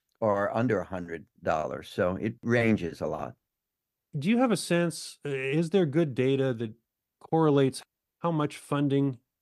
are under a hundred dollars. So it ranges a lot. Do you have a sense? Is there good data that correlates how much funding?